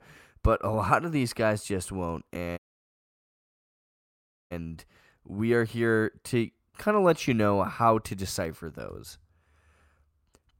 but a lot of these guys just won't and we are here to kind of let you know how to decipher those